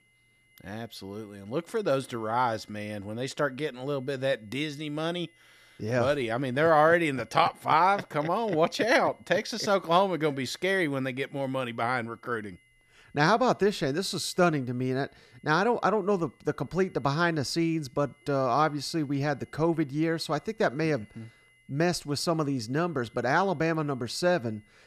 Absolutely. And look for those to rise, man. When they start getting a little bit of that Disney money, yeah buddy, I mean, they're already in the top five. Come on, watch out. Texas Oklahoma going to be scary when they get more money behind recruiting. Now, how about this, Shane? This is stunning to me. Now, I don't, I don't know the the complete the behind the scenes, but uh, obviously we had the COVID year, so I think that may have mm-hmm. messed with some of these numbers. But Alabama, number seven,